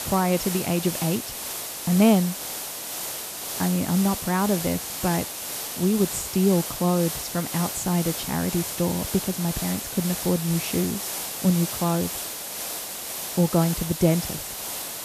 prior to the age of eight. And then, I mean, I'm not proud of this, but we would steal clothes from outside a charity store because my parents couldn't afford new shoes or new clothes or going to the dentist